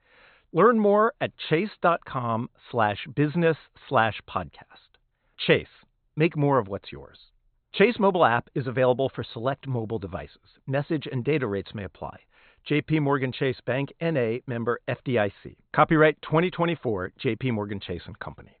learn more at chase.com business slash podcast chase make more of what's yours Chase mobile app is available for select mobile devices. Message and data rates may apply. JP Morgan Chase Bank N.A. member FDIC. Copyright 2024 JPMorgan Chase & Company.